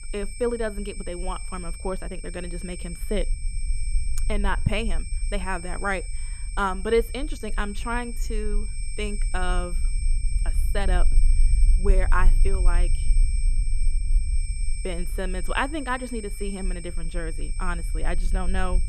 if Philly doesn't get what they want from him, of course, I think they're going to just make him sit and not pay him. They have that right. Um, But it's interesting. I'm trying to think of a setup where I feel like Ben Simmons. Well, I think I just need to see him in a different jersey. Honestly, I just don't know.